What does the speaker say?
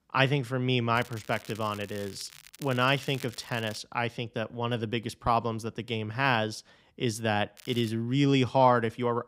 I think for me, my perspective on it is when I think of tennis, I think that one of the biggest problems that the game has is that it is really hard if you're